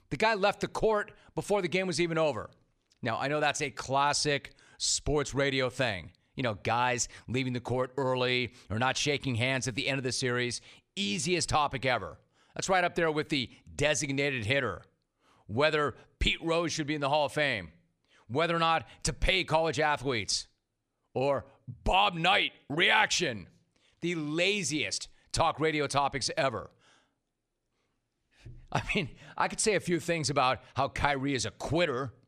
The guy left the court before the game was even over. Now, I know that's a classic sports radio thing. You know, guys leaving the court early or not shaking hands at the end of the series. Easiest topic ever. That's right up there with the designated hitter whether Pete Rose should be in the Hall of Fame, whether or not to pay college athletes. Or Bob Knight reaction, the laziest talk radio topics ever. I mean, I could say a few things about how Kyrie is a quitter